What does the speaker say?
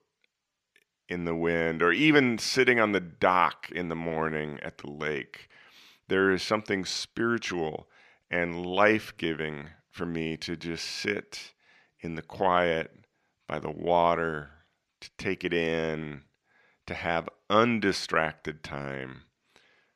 in the wind, or even sitting on the dock in the morning at the lake. There is something spiritual and life giving for me to just sit in the quiet by the water, to take it in, to have undistracted time